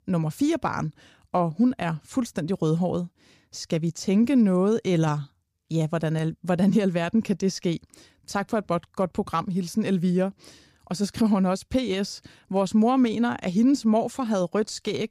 nummer fire barn, og hun er fuldstændig rødhåret. Skal vi tænke noget, eller ja, hvordan, hvordan i alverden kan det ske? Tak for et godt program, hilsen Elvira. Og så skriver hun også, p.s. vores mor mener, at hendes morfor havde rødt skæg,